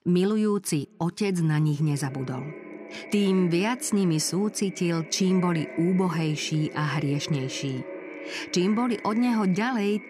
milujúci Otec na nich nezabudol. Tým viac s nimi súcitil, čím boli úbohejší a hriešnejší. Čím boli od neho ďalej,